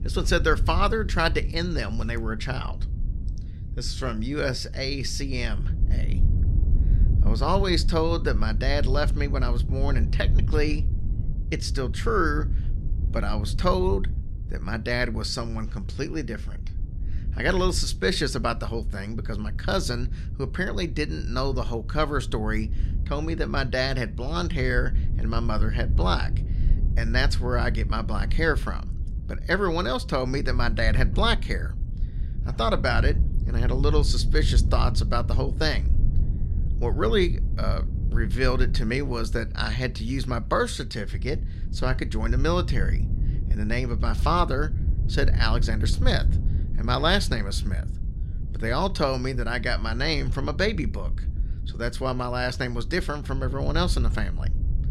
Him? this one said their father tried to end them when they were a child. This is from USACMA. I was always told that my dad left me when I was born, and technically it's still true, but I was told that my dad was someone completely different. I got a little suspicious about the whole thing because my cousin, who apparently didn't know the whole cover story, told me that my dad had blonde hair and my mother had black, and that's where I get my black hair from. But everyone else told me that my dad had black hair. I thought about it. And I had a little suspicious thoughts about the whole thing. What really uh, revealed it to me was that I had to use my birth certificate so I could join the military. And the name of my father said Alexander Smith, and my last name was Smith. But they all told me that I got my name from a baby book. So that's why my last name was different from everyone else in the family.